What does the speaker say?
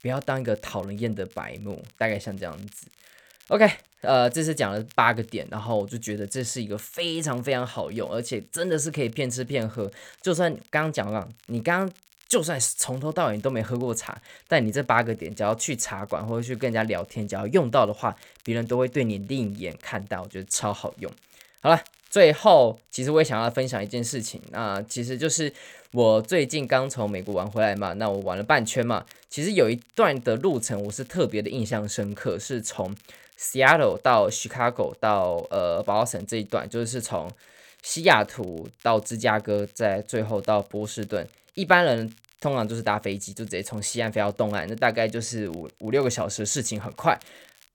不要当一个讨人厌的白目，大概像这样子。OK，呃，这次讲了八个点，然后我就觉得这是一个非常非常好用，而且真的是可以骗吃骗喝，就算刚刚讲了你刚。就算是从头到尾你都没喝过茶，但你这八个点，只要去茶馆或者去跟人家聊天，只要用到的话，别人都会对你另眼看待。我觉得超好用。好了，最后其实我也想要分享一件事情，那、呃、其实就是我最近刚从美国玩回来嘛，那我玩了半圈嘛，其实有一段的路程我是特别的印象深刻，是从 Seattle 到 Chicago 到呃 Boston 这一段，就是从西雅图到芝加哥，再最后到波士顿。一般人通常就是搭飞机，就直接从西岸飞到东岸，那大概就是五五六个小时的事情，很快